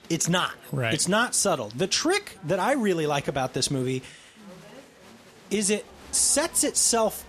it's not right. It's not subtle. The trick that I really like about this movie is it sets itself